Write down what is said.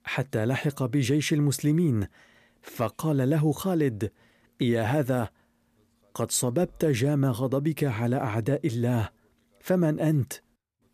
حتى لحق بجيش المسلمين فقال له خالد يا هذا قد صببت جام غضبك على اعداء الله فمن انت